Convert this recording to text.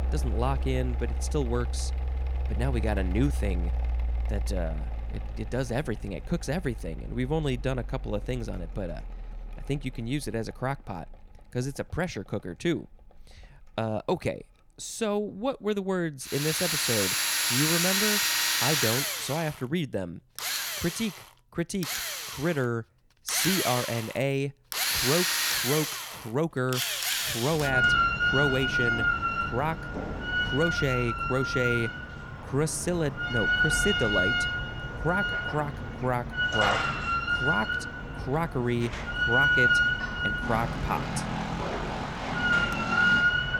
doesn't lock in, but it still works. but now we got a new thing that uh it it does everything it cooks everything, and we've only done a couple of things on it, but uh, I think you can use it as a crock pot because it's a pressure cooker too uh, okay, so what were the words in this episode? Do you remember? I don't, so I have to read them. Critique, critique, critter, C R N A, croak, croak, croaker, Croat, Croatian, Croc, crochet, crochet, crocilid, no, crocidolite, Croc, crock, Croc, crock, crock, crock, crocked, crockery, crocket, and crock pot.